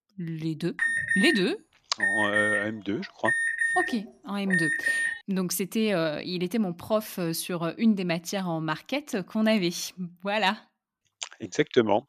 les deux. Les deux en euh, M2 je crois. OK, en M2. Donc c'était euh, il était mon prof sur une des matières en market qu'on avait. Voilà. Exactement,